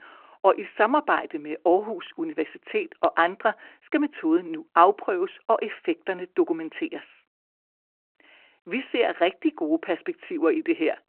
og i samarbejde med Aarhus Universitet og andre skal metoden nu afprøves og effekterne dokumenteres. Vi ser rigtig gode perspektiver i det her.